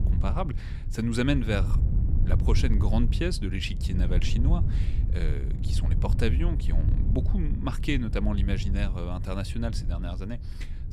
comparables, ça nous amène vers... La prochaine grande pièce de l'échiquier naval chinois, euh, qui sont les porte-avions, qui ont beaucoup marqué notamment l'imaginaire international ces dernières années. C'est